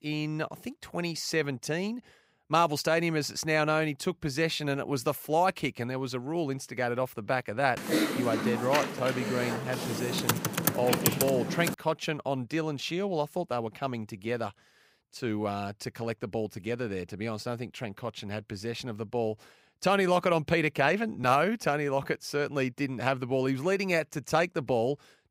in I think 2017, Marvel Stadium as it's now known. He took possession and it was the fly kick. And there was a rule instigated off the back of that. You are dead right. Toby Green had possession of the ball. Trent Cotchin on Dylan Shear. Well, I thought they were coming together to uh, to collect the ball together there. To be honest, I don't think Trent Cotchin had possession of the ball. Tony Lockett on Peter Caven. No, Tony Lockett certainly didn't have the ball. He was leading out to take the ball.